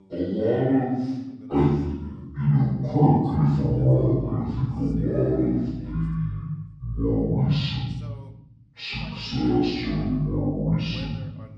A lot of, I you know, correct me if I'm wrong, but I think a lot of the more recent success or the more recent